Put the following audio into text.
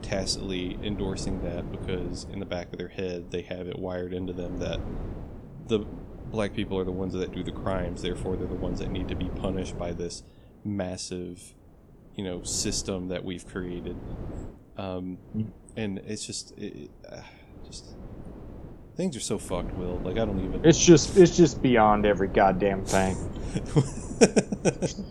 Tacitly endorsing that because, in the back of their head, they have it wired into them that the black people are the ones that do the crimes, therefore, they're the ones that need to be punished by this massive, you know, system that we've created. Um, and it's just, it, uh, just things are so fucked, Will. Like, I don't even, it's just, it's just beyond every goddamn thing.